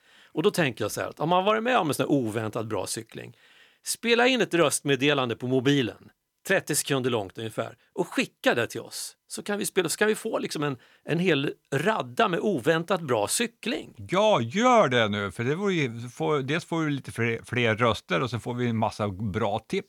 Och då tänker jag så här, att om man varit med om en sån här oväntat bra cykling, spela in ett röstmeddelande på mobilen, 30 sekunder långt ungefär, och skicka det till oss så kan vi spela, Ska vi få liksom en, en hel radda med oväntat bra cykling? Ja, gör det nu! För det ju, för dels får vi lite fler, fler röster och så får vi en massa bra